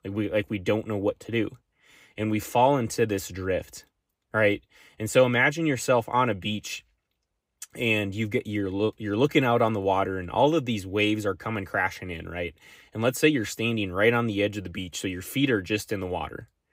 like we like we don't know what to do, and we fall into this drift, right? And so imagine yourself on a beach and you've get you're, look, you're looking out on the water and all of these waves are coming crashing in right and let's say you're standing right on the edge of the beach so your feet are just in the water